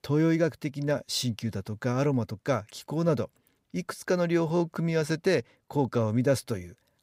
東洋医学的な鍼灸だとかアロマとか気候などいくつかの両方を組み合わせて効果を生み出すという